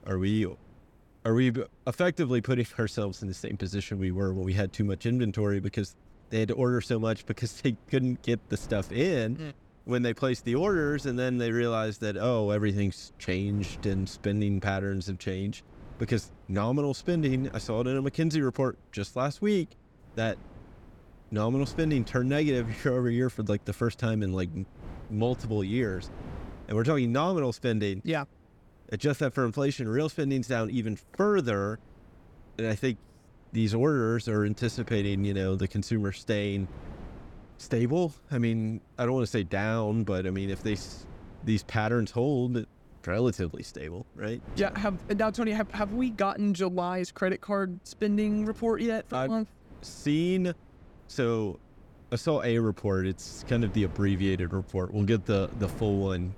are we, are we effectively putting ourselves in the same position we were when we had too much inventory because they had to order so much because they couldn't get the stuff in mm. when they placed the orders and then they realized that oh everything's changed and spending patterns have changed because nominal spending I saw it in a McKinsey report just last week that nominal spending turned negative year over year for like the first time in like multiple years. And we're talking nominal spending. Yeah, adjust that for inflation; real spending's down even further. And I think these orders are anticipating, you know, the consumer staying stable. I mean, I don't want to say down, but I mean, if these these patterns hold, relatively stable, right? Yeah. Have and now, Tony have, have we gotten July's credit card spending report yet? For month, seen. So, I saw a report. It's kind of the abbreviated report. We'll get the the full one.